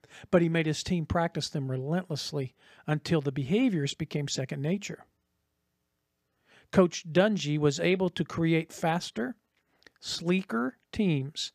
But he made his team practice them relentlessly until the behaviors became second nature. Coach Dungie was able to create faster, sleeker teams